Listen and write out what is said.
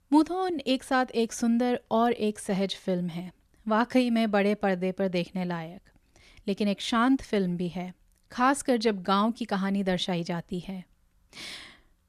मूथन एक साथ एक सुंदर और एक सहज फिल्म है वाकई में बड़े पर्दे पर देखने लायक लेकिन एक शांत फिल्म भी है खासकर जब गांव की कहानी दर्शाई जाती है